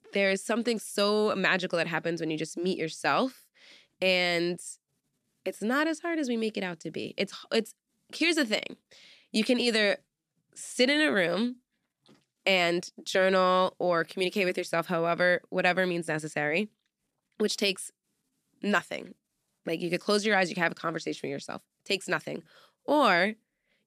there is something so magical that happens when you just meet yourself and it's not as hard as we make it out to be it's it's here's the thing you can either sit in a room and journal or communicate with yourself however whatever means necessary which takes nothing like you could close your eyes you can have a conversation with yourself it takes nothing or